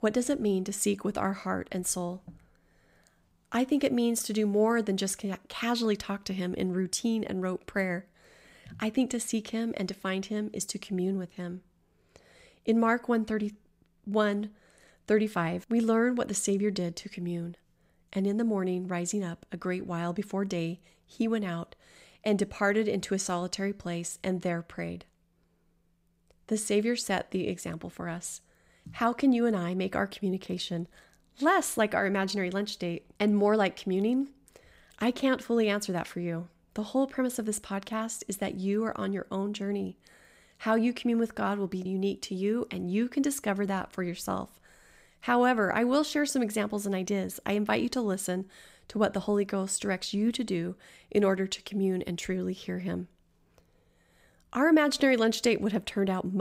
What does it mean to seek with our heart and soul? I think it means to do more than just casually talk to him in routine and rote prayer. I think to seek him and to find him is to commune with him. In Mark 1 130, 35, we learn what the Savior did to commune. And in the morning, rising up a great while before day, he went out and departed into a solitary place and there prayed. The Savior set the example for us. How can you and I make our communication less like our imaginary lunch date and more like communing? I can't fully answer that for you. The whole premise of this podcast is that you are on your own journey. How you commune with God will be unique to you, and you can discover that for yourself. However, I will share some examples and ideas. I invite you to listen to what the Holy Ghost directs you to do in order to commune and truly hear Him. Our imaginary lunch date would have turned out